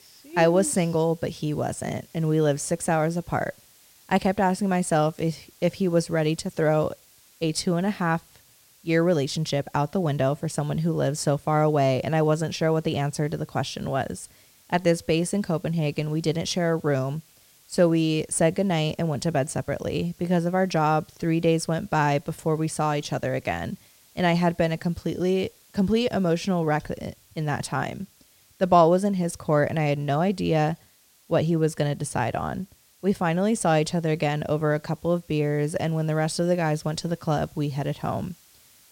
I was single, but he wasn't, and we lived six hours apart. I kept asking myself if if he was ready to throw a two and a half year relationship out the window for someone who lives so far away, and I wasn't sure what the answer to the question was. At this base in Copenhagen, we didn't share a room so we said goodnight and went to bed separately because of our job three days went by before we saw each other again and i had been a completely complete emotional wreck in that time the ball was in his court and i had no idea what he was going to decide on. we finally saw each other again over a couple of beers and when the rest of the guys went to the club we headed home